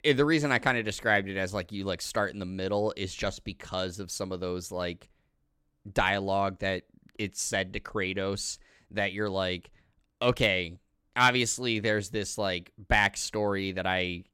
it, the reason I kind of described it as like you like start in the middle is just because of some of those like dialogue that it said to Kratos that you're like, OK, obviously there's this like backstory that I